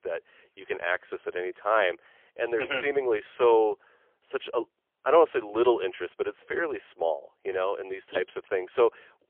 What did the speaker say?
that you can access at any time. And there's mm-hmm. seemingly so, such a, I don't want to say little interest, but it's fairly small, you know, in these types yeah. of things. So